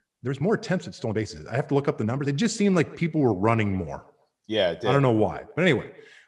there was more attempts at stolen bases. I have to look up the numbers. It just seemed like people were running more. Yeah, it did. I don't know why, but anyway,